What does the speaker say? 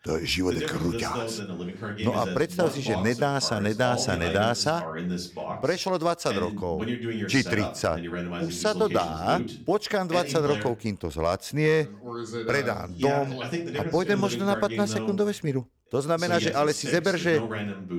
to život je krutiás. No a predstav si, že nedá sa, nedá sa, nedá sa, Prešlo 20 rokov, či 30, už sa to dá, počkám 20 rokov, kým to zlacnie, predám dom a pôjdem možno na 15 sekúnd do To znamená, že ale si zeber, že